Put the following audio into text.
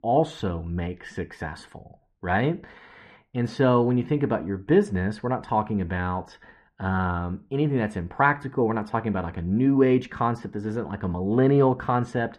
also make successful, right? And so when you think about your business, we're not talking about um, anything that's impractical. We're not talking about like a new age concept. This isn't like a millennial concept.